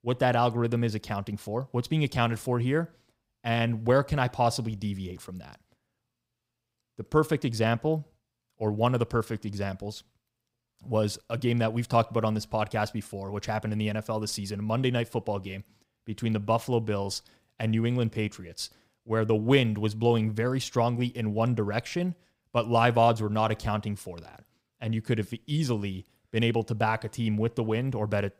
what that algorithm is accounting for what's being accounted for here and where can I possibly deviate from that? The perfect example, or one of the perfect examples, was a game that we've talked about on this podcast before, which happened in the NFL this season a Monday night football game between the Buffalo Bills and New England Patriots, where the wind was blowing very strongly in one direction, but live odds were not accounting for that. And you could have easily been able to back a team with the wind or bet